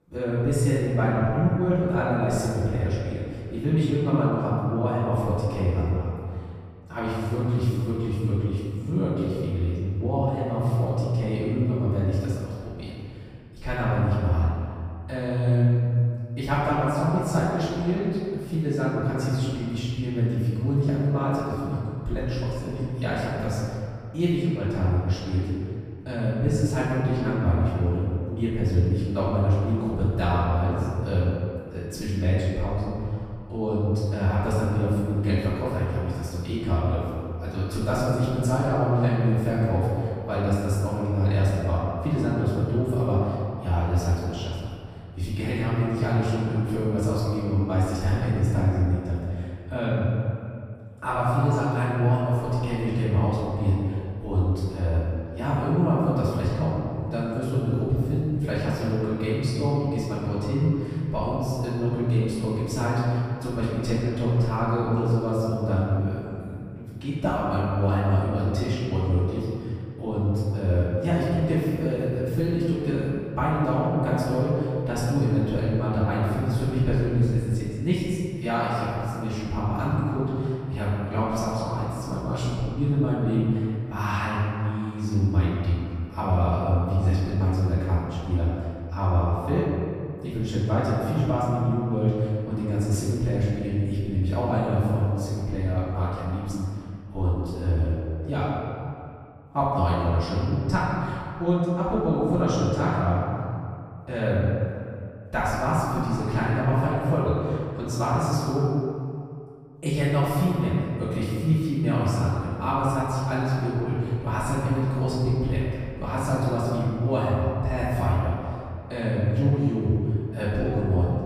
äh, bisher nebenbei noch New World und allerlei Singleplayer Spiele. Ich will mich irgendwann mal noch an Warhammer 40k ranwagen. Habe ich wirklich, wirklich, wirklich, wirklich viel gelesen. Warhammer 40k, irgendwann mal werde ich das ausprobieren. Ich kann aber nicht malen. Ähm... Ich habe damals Zombie Zeit gespielt. Viele sagen, du kannst dieses Spiel nicht spielen, wenn die Figuren nicht angemalt sind. Das finde ich komplett schwachsinnig. Ja, ich habe das ewig und drei Tage gespielt, äh, bis es halt wirklich langweilig wurde, mir persönlich und auch meiner Spielgruppe damals äh, zwischen Magic Pausen und äh, habe das dann wieder für gut Geld verkauft. Eigentlich habe ich das zum EK wieder also zu das, was ich bezahlt habe, habe ich eigentlich wieder verkauft, weil das das Original erste war. Viele sagen, das war doof, aber ja, das ist halt so. Scheiß drauf. Wie viel Geld haben wir nicht alle schon irgendwie für irgendwas ausgegeben und man beißt sich da am Ende des Tages in den Hintern. Ähm, aber viele sagen halt, wow, 40k würde ich gerne mal ausprobieren. Und äh, ja, irgendwann mal wird das vielleicht kommen. Dann wirst du eine Gruppe finden. Vielleicht hast du Local Game Store und du gehst mal dorthin. Bei uns im Local Game Store gibt es halt zum Beispiel Tabletop-Tage oder sowas. Und dann äh, geht da mal Warhammer über den Tisch, wortwörtlich. Und äh, ja, ich drücke dir, äh, Phil, ich drücke dir beide Daumen ganz doll, dass du eventuell mal da reinfindest Für mich persönlich ist es jetzt nichts. Ja, ich habe es mir schon ein paar Mal angeguckt. Ich hab, glaube, es habe es auch ein, zwei Mal schon probiert in meinem Leben. War halt nie so mein Ding. Aber äh, wie gesagt, ich bin mal so der Kartenspieler. Aber Phil, ich wünsche dir weiterhin viel Spaß mit New World und den ganzen Singleplayer-Spielen. Ich bin nämlich auch einer davon. Singleplayer mag ich am liebsten. Und äh, ja, habt noch einen wunderschönen Tag. Und apropos einen wunderschönen Tag haben, ähm, das war's für diese kleine, aber feine Folge. Und zwar ist es so, ich hätte noch viel mehr, wirklich viel, viel mehr euch sagen können. Aber es hat sich alles wiederholt. Du hast halt immer die großen Big Player. Du hast halt sowas wie Warhammer, Pathfinder, ähm, Yu-Gi-Oh, äh, Pokémon, äh,